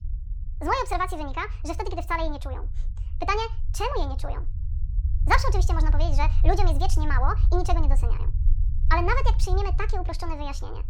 Z mojej obserwacji wynika, że wtedy, kiedy wcale jej nie czują. Pytanie, czemu jej nie czują? Zawsze oczywiście można powiedzieć, że ludziom jest wiecznie mało i niczego nie doceniają. Ale nawet jak przyjmiemy takie uproszczone wyjaśnienie,